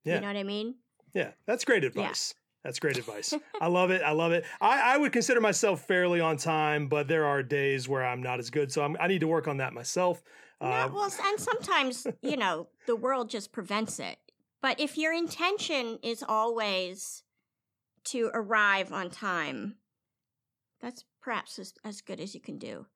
Yeah. You know what I mean? Yeah. That's great advice. Yeah. That's great advice. I love it. I love it. I, I would consider myself fairly on time, but there are days where I'm not as good, so I'm, I need to work on that myself. Um. Yeah. Well, and sometimes you know the world just prevents it. But if your intention is always to arrive on time, that's perhaps as, as good as you can do.